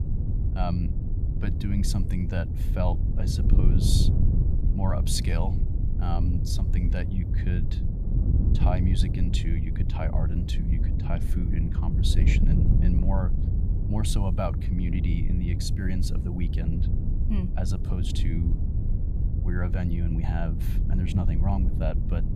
Um, but doing something that felt, I suppose, more upscale, um, something that you could tie music into you could tie art into you could tie food in conversation and and more more so about community in the experience of the weekend hmm. as opposed to we're a venue and we have and there's nothing wrong with that but